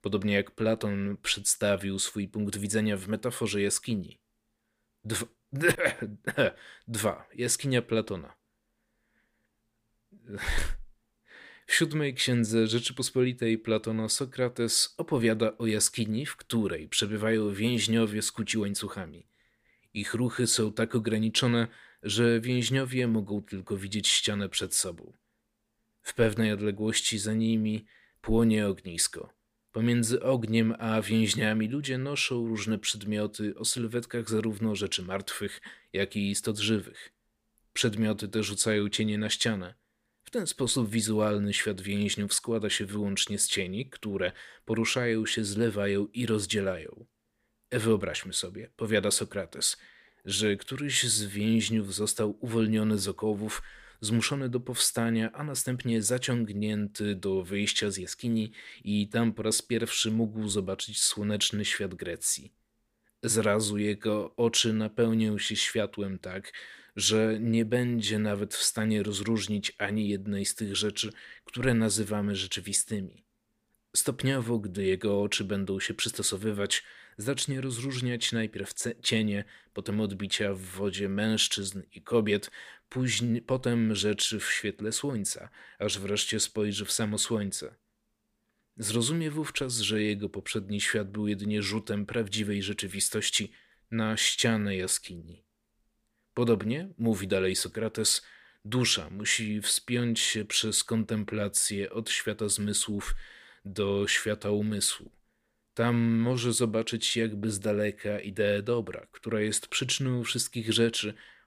podobnie jak Platon przedstawił swój punkt widzenia w metaforze jaskini. Dwa. Dwa. Jaskinia Platona. W siódmej księdze Rzeczypospolitej, Platona Sokrates opowiada o jaskini, w której przebywają więźniowie skuci łańcuchami. Ich ruchy są tak ograniczone, że więźniowie mogą tylko widzieć ścianę przed sobą. W pewnej odległości za nimi płonie ognisko. Pomiędzy ogniem a więźniami ludzie noszą różne przedmioty o sylwetkach zarówno rzeczy martwych, jak i istot żywych. Przedmioty te rzucają cienie na ścianę. W ten sposób wizualny świat więźniów składa się wyłącznie z cieni, które poruszają się, zlewają i rozdzielają. wyobraźmy sobie, powiada Sokrates, że któryś z więźniów został uwolniony z okowów, zmuszony do powstania, a następnie zaciągnięty do wyjścia z jaskini i tam po raz pierwszy mógł zobaczyć słoneczny świat Grecji. Zrazu jego oczy napełnią się światłem tak, że nie będzie nawet w stanie rozróżnić ani jednej z tych rzeczy, które nazywamy rzeczywistymi. Stopniowo, gdy jego oczy będą się przystosowywać, zacznie rozróżniać najpierw cienie, potem odbicia w wodzie mężczyzn i kobiet, później potem rzeczy w świetle słońca, aż wreszcie spojrzy w samo słońce. Zrozumie wówczas, że jego poprzedni świat był jedynie rzutem prawdziwej rzeczywistości na ścianę jaskini. Podobnie, mówi dalej Sokrates, dusza musi wspiąć się przez kontemplację od świata zmysłów do świata umysłu. Tam może zobaczyć jakby z daleka ideę dobra, która jest przyczyną wszystkich rzeczy